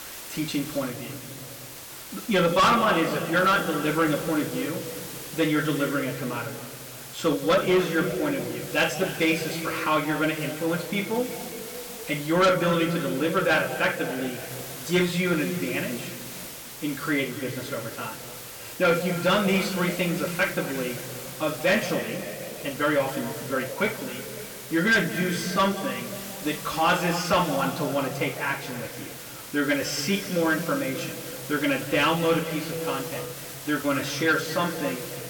teaching point of view. You know, the bottom line is if you're not delivering a point of view, then you're delivering a commodity. So, what is your point of view? That's the basis for how you're going to influence people. And your ability to deliver that effectively gives you an advantage in creating business over time. Now, if you've done these three things effectively, eventually, and very often very quickly, you're gonna do something that causes someone to wanna to take action with you. They're gonna seek more information, they're gonna download a piece of content, they're gonna share something